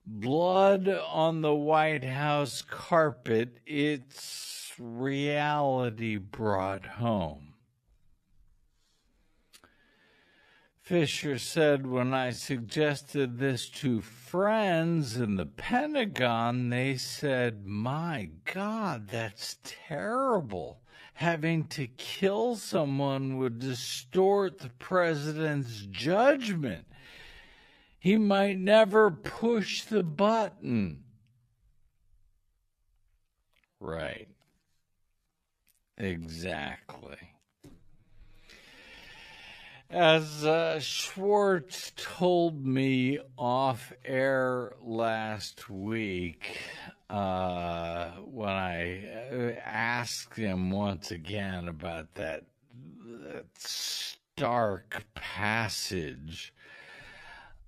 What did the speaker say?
Blood on the White House carpet, it's reality brought home. Fisher said, when I suggested this to friends in the Pentagon, they said, My God, that's terrible. Having to kill someone would distort the president's judgment. He might never push the button. Right. Exactly. As uh, Schwartz told me off air last week, uh, when I asked him once again about that, that stark passage,